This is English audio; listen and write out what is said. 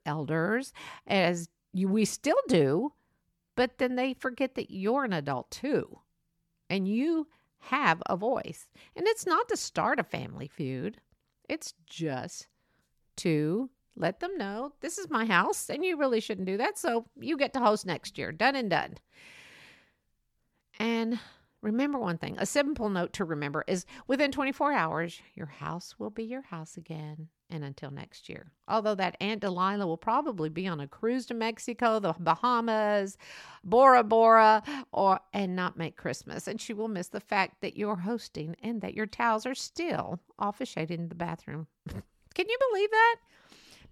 elders as you, we still do but then they forget that you're an adult too and you have a voice. And it's not to start a family feud. It's just to let them know this is my house and you really shouldn't do that. So you get to host next year. Done and done. And remember one thing a simple note to remember is within 24 hours, your house will be your house again and until next year. Although that Aunt Delilah will probably be on a cruise to Mexico, the Bahamas, Bora Bora, or and not make Christmas and she will miss the fact that you're hosting and that your towels are still off of shade in the bathroom. Can you believe that?